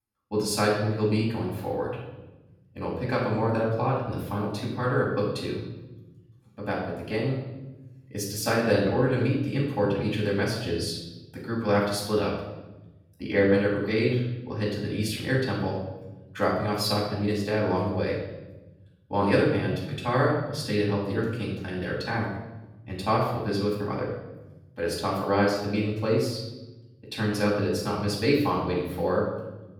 will decide who he'll be going forward. And we'll pick up on more of that plot in the final two parter of Book 2. But back with the gang, it's decided that in order to meet the import of each of their messages, the group will have to split up. The Airbender Brigade will head to the Eastern Air Temple, dropping off Sokka to meet his dad along the way. While on the other hand, Katara will stay to help the Earth King plan their attack. And Toph will visit with her mother. But as Toph arrives at the meeting place, it turns out that it's not Miss Beifong waiting for, her,